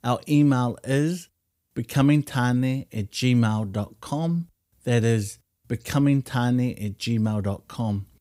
Our email is becomingtane at gmail.com. That is becomingtane at gmail.com.